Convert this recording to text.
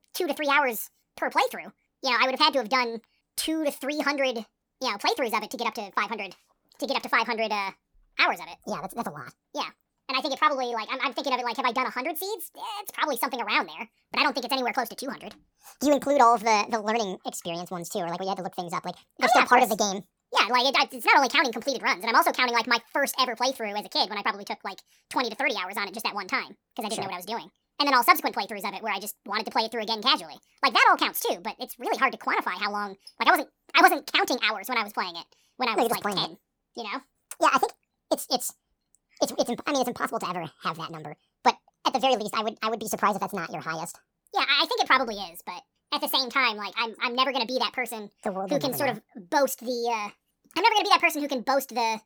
two to three hours per playthrough, you know, I would have had to have done two to three hundred, you know, playthroughs of it to get up to five hundred, to get up to five hundred uh, hours of it. Yeah, that's that's a lot. Yeah, and I think it probably like I'm I'm thinking of it like, have I done a hundred seeds? It's probably something around there, but I don't think it's anywhere close to two hundred. Do you include all of the the learning experience ones too, or like where you had to look things up? Like they're still part of the game. Yeah, like it's not only counting completed runs, and I'm also counting like my first ever playthrough as a kid when I probably took like 20 to 30 hours on it just that one time because I didn't know what I was doing. And then all subsequent playthroughs of it where I just wanted to play it through again casually. Like that all counts too, but it's really hard to quantify how long. Like I wasn't. I wasn't counting hours when I was playing it when I no, was you're just like playing 10, it. you know? Yeah. I think it's, it's, it's, it's, it's imp- I mean, it's impossible to ever have that number, but at the very least I would, I would be surprised if that's not your highest. Yeah. I, I think it probably is, but at the same time, like I'm, I'm never going to be that person the world who we'll can sort know. of boast the, uh, I'm never gonna be that person who can boast the